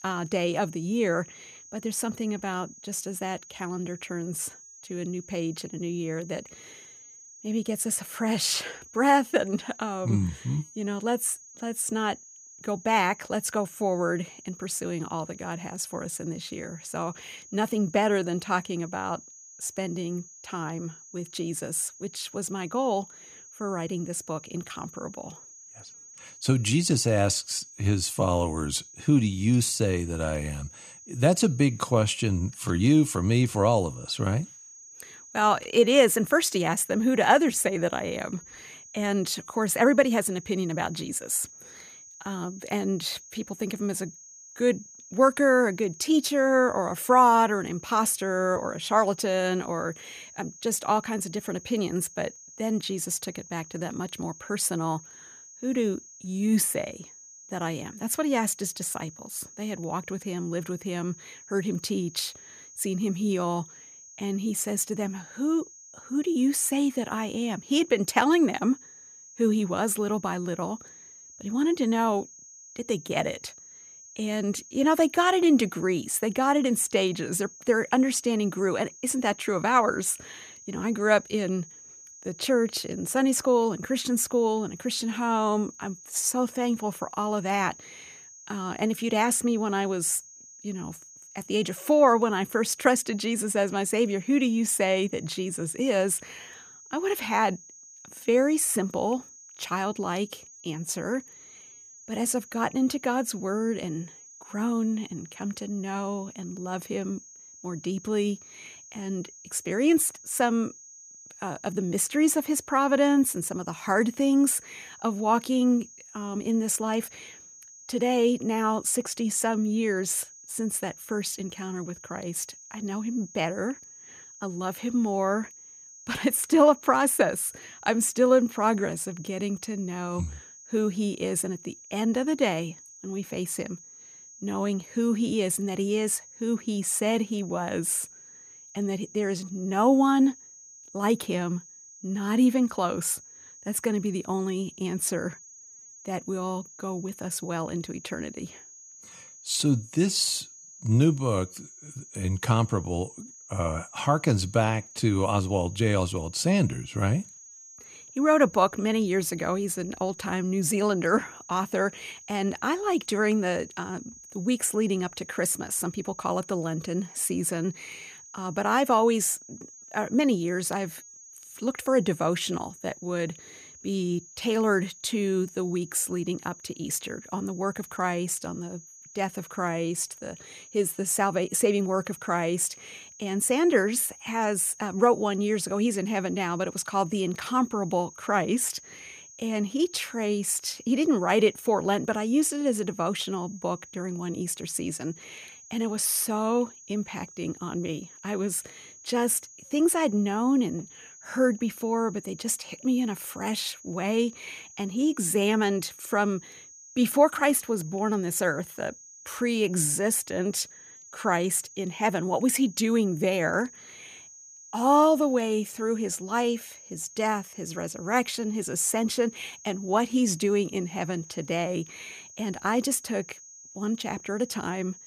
uh, day of the year. But there's something about just as that calendar turns to a new page in a new year that Maybe gets us a fresh breath, and um, mm-hmm. you know, let's let's not go back. Let's go forward in pursuing all that God has for us in this year. So, nothing better than talking about spending time with Jesus, which was my goal for writing this book, incomparable. Yes. So Jesus asks his followers, "Who do you say that I am?" That's a big question for you, for me, for all of us, right? Well, it is. And first, he asked them, "Who do others say that I am?" And of course, everybody has an opinion about Jesus. Uh, and people think of him as a good worker, a good teacher, or a fraud, or an impostor, or a charlatan, or um, just all kinds of different opinions. But then Jesus took it back to that much more personal: "Who do you say that I am?" That's what he asked his disciples. They had walked with him, lived with him, heard him teach, seen him heal. And he says to them, "Who who do you say that I am?" He had been telling them who he was little by little, but he wanted to know, did they get it? And you know, they got it in degrees, they got it in stages. Their, their understanding grew, and isn't that true of ours? You know, I grew up in the church, in Sunday school, in Christian school, in a Christian home. I'm so thankful for all of that. Uh, and if you'd asked me when I was, you know. At the age of four, when I first trusted Jesus as my Savior, who do you say that Jesus is? I would have had a very simple, childlike answer. But as I've gotten into God's Word and grown and come to know and love Him more deeply and experienced some uh, of the mysteries of His providence and some of the hard things of walking um, in this life, today, now 60 some years, since that first encounter with Christ, I know him better. I love him more, but it's still a process. I'm still in progress of getting to know who he is. And at the end of the day, when we face him, knowing who he is and that he is who he said he was, and that there is no one like him, not even close, that's going to be the only answer that will go with us well into eternity so this new book incomparable uh, harkens back to Oswald J Oswald Sanders right he wrote a book many years ago he's an old-time New Zealander author and I like during the uh, the weeks leading up to Christmas some people call it the Lenten season uh, but I've always uh, many years I've looked for a devotional that would be tailored to the weeks leading up to Easter on the work of Christ on the death of christ the his the salva- saving work of christ and sanders has uh, wrote one years ago he's in heaven now but it was called the incomparable christ and he traced he didn't write it for lent but i used it as a devotional book during one easter season and it was so impacting on me i was just things i'd known and heard before but they just hit me in a fresh way and he examined from before Christ was born on this earth, the pre existent Christ in heaven, what was he doing there all the way through his life, his death, his resurrection, his ascension, and what he's doing in heaven today? And I just took one chapter at a time